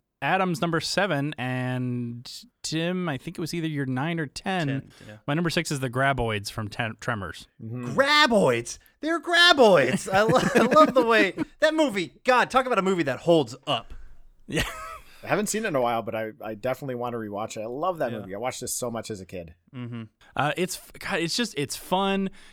Adam's number seven. And Tim, I think it was either your nine or 10. ten yeah. My number six is the Graboids from Tem- Tremors. Mm. Graboids? They're Graboids. I, lo- I love the way that movie. God, talk about a movie that holds up. Yeah. I haven't seen it in a while, but I, I definitely want to rewatch it. I love that yeah. movie. I watched this so much as a kid. Mm-hmm. Uh, it's f- god, it's just it's fun.